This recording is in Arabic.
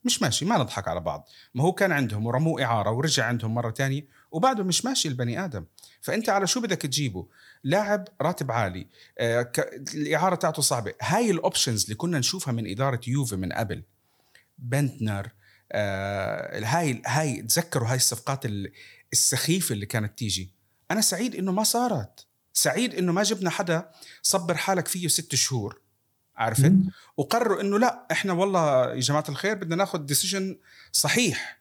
مش ماشي ما نضحك على بعض ما هو كان عندهم ورموا إعارة ورجع عندهم مرة تانية وبعده مش ماشي البني آدم فأنت على شو بدك تجيبه لاعب راتب عالي الإعارة تاعته صعبة هاي الأوبشنز اللي كنا نشوفها من إدارة يوفا من قبل بنتنر هاي, هاي تذكروا هاي الصفقات السخيفة اللي كانت تيجي أنا سعيد إنه ما صارت سعيد إنه ما جبنا حدا صبر حالك فيه ست شهور عرفت مم. وقرروا انه لا احنا والله يا جماعه الخير بدنا ناخذ ديسيجن صحيح